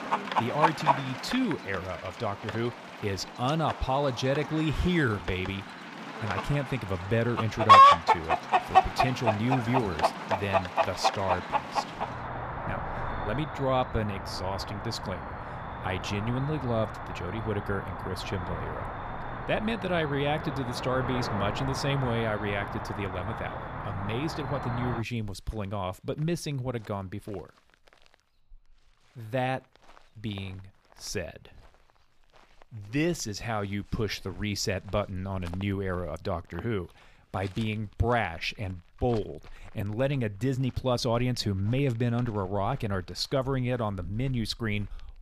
the RTD2 era of doctor who is unapologetically here baby and I can't think of a better introduction to it for potential new viewers than the star beast now, let me drop an exhausting disclaimer. I genuinely loved the Jodie Whittaker and Chris Chibnall era. That meant that I reacted to the Star Beast much in the same way I reacted to the Eleventh Hour, amazed at what the new regime was pulling off, but missing what had gone before. That being said, this is how you push the reset button on a new era of Doctor Who by being brash and Bold, and letting a disney plus audience who may have been under a rock and are discovering it on the menu screen